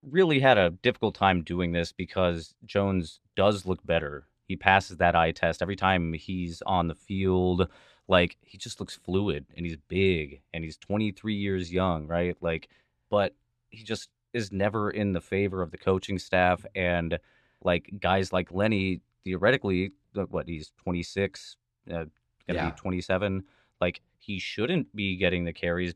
really had a difficult time doing this because Jones does look better. He passes that eye test every time he's on the field. Like, he just looks fluid and he's big and he's 23 years young, right? Like, but he just. Is never in the favor of the coaching staff and like guys like Lenny, theoretically, what he's twenty six, uh, gonna yeah. be twenty seven. Like he shouldn't be getting the carries